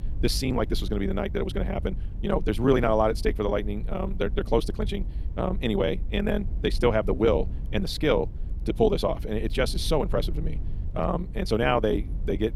This seemed like this was gonna be the night that it was gonna happen. You know, there's really not a lot at stake for the Lightning. Um, they're they're close to clinching um, anyway, and then they still have the will and the skill to pull this off. And it just is so impressive to me. Um, and so now they they get